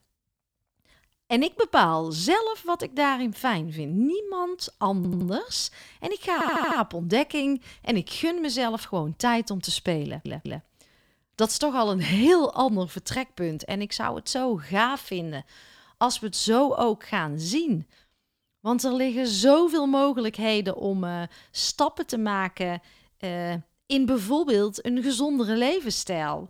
En ik bepaal zelf wat ik daarin fijn vind, niemand anders. En ik ga op ontdekking en ik gun mezelf gewoon tijd om te spelen. Dat is toch al een heel ander vertrekpunt. En ik zou het zo gaaf vinden als we het zo ook gaan zien. Want er liggen zoveel mogelijkheden om uh, stappen te maken uh, in bijvoorbeeld een gezondere levensstijl.